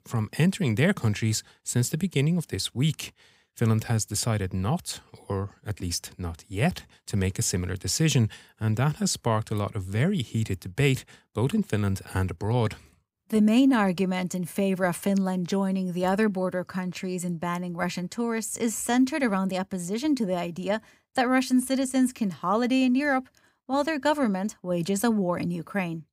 from entering their countries since the beginning of this week. Finland has decided not, or at least not yet, to make a similar decision, and that has sparked a lot of very heated debate, both in Finland and abroad. The main argument in favour of Finland joining the other border countries in banning Russian tourists is centred around the opposition to the idea. That Russian citizens can holiday in Europe while their government wages a war in Ukraine.